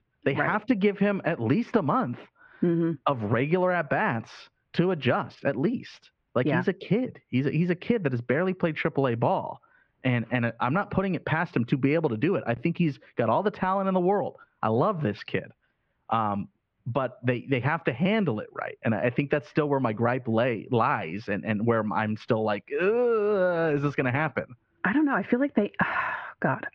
They have to give him at least a month Mm -hmm. of regular at bats to adjust. At least, like he's a kid. He's he's a kid that has barely played Triple A ball, and and I'm not putting it past him to be able to do it. I think he's got all the talent in the world. I love this kid. Um. But they they have to handle it right. And I think that's still where my gripe lay, lies and, and where I'm still like, is this going to happen? I don't know. I feel like they, oh God,